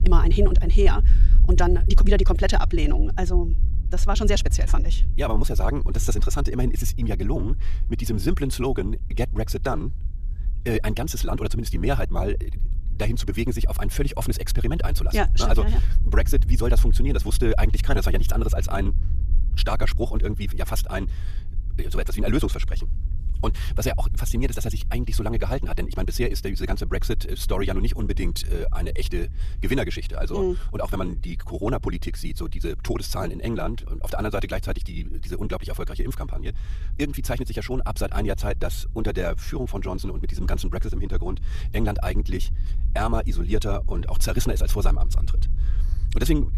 immer ein hin und ein her und dann die, wieder die komplette ablehnung. also das war schon sehr speziell fand ich. ja aber man muss ja sagen und das ist das interessante immerhin ist es ihm ja gelungen mit diesem simplen slogan get brexit done ein ganzes Land oder zumindest die Mehrheit mal dahin zu bewegen, sich auf ein völlig offenes Experiment einzulassen. Ja, also Brexit, wie soll das funktionieren? Das wusste eigentlich keiner. Das war ja nichts anderes als ein starker Spruch und irgendwie ja fast ein so etwas wie ein Erlösungsversprechen. Und was er ja auch fasziniert ist, dass er sich eigentlich so lange gehalten hat. Denn ich meine, bisher ist diese ganze Brexit-Story ja nun nicht unbedingt äh, eine echte Gewinnergeschichte. Also, mm. und auch wenn man die Corona-Politik sieht, so diese Todeszahlen in England und auf der anderen Seite gleichzeitig die, diese unglaublich erfolgreiche Impfkampagne, irgendwie zeichnet sich ja schon ab seit einiger Zeit, dass unter der Führung von Johnson und mit diesem ganzen Brexit im Hintergrund England eigentlich ärmer, isolierter und auch zerrissener ist als vor seinem Amtsantritt. Und deswegen